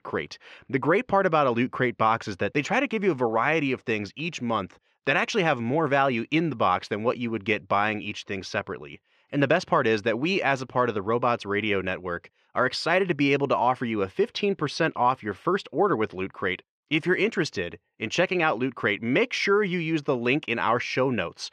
Crate. The great part about a Loot Crate box is that they try to give you a variety of things each month that actually have more value in the box than what you would get buying each thing separately. And the best part is that we, as a part of the Robots Radio Network, are excited to be able to offer you a 15% off your first order with Loot Crate. If you're interested in checking out Loot Crate, make sure you use the link in our show notes.